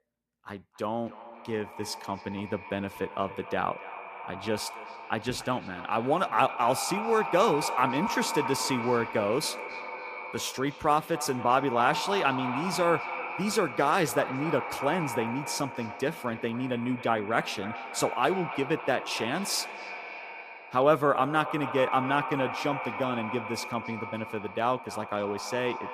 i don't give this company the benefit of the doubt i just i just don't man i want to I'll, I'll see where it goes i'm interested to see where it goes the street profits and bobby lashley i mean these are these are guys that need a cleanse they need something different they need a new direction so i will give it that chance However, I'm not gonna get. I'm not gonna jump the gun and give this company the benefit of the doubt because, like I always say, it,